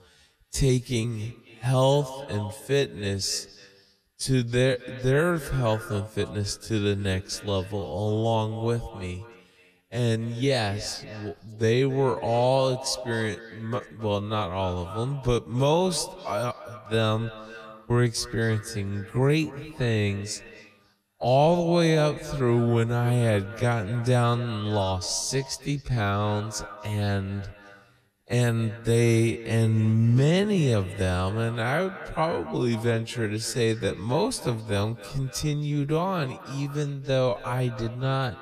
taking health and fitness to their their health and fitness to the next level along with me. And yes, they were all experienced. well, not all of them, but most of them were experiencing great things all the way up through when I had gotten down and lost sixty pounds and and they and many of them and i would probably venture to say that most of them continued on even though i did not